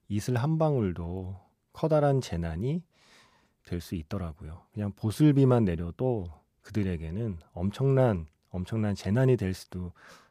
이슬 한 방울도 커다란 재난이 될수 있더라고요. 그냥 보슬비만 내려도 그들에게는 엄청난 엄청난 재난이 될 수도